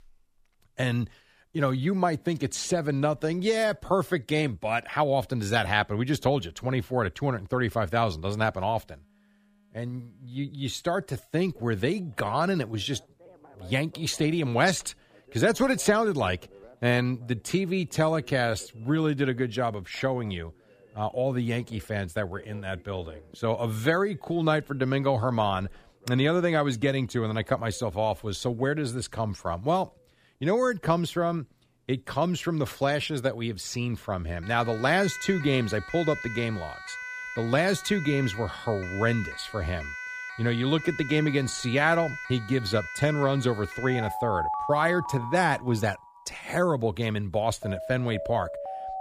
And, you know, you might think it's seven nothing. Yeah, perfect game, but how often does that happen? We just told you twenty four to two hundred and thirty five thousand doesn't happen often. And you, you start to think, were they gone and it was just Yankee Stadium West? Because that's what it sounded like. And the TV telecast really did a good job of showing you uh, all the Yankee fans that were in that building. So, a very cool night for Domingo Herman. And the other thing I was getting to, and then I cut myself off, was so where does this come from? Well, you know where it comes from? It comes from the flashes that we have seen from him. Now, the last two games, I pulled up the game logs. The last two games were horrendous for him. You know, you look at the game against Seattle, he gives up 10 runs over three and a third. Prior to that was that terrible game in Boston at Fenway Park